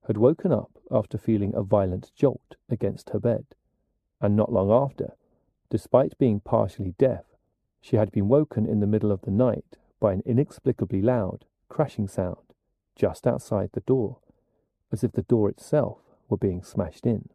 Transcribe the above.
had woken up after feeling a violent jolt against her bed, and not long after, Despite being partially deaf, she had been woken in the middle of the night by an inexplicably loud crashing sound, just outside the door, as if the door itself were being smashed in.